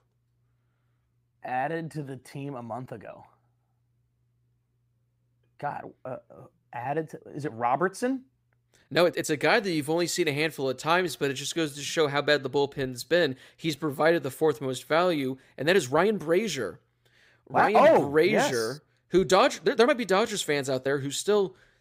added to the team a month ago god uh, added to is it robertson no it, it's a guy that you've only seen a handful of times but it just goes to show how bad the bullpen's been he's provided the fourth most value and that is ryan brazier wow. ryan oh, brazier yes. who dodgers there, there might be dodgers fans out there who still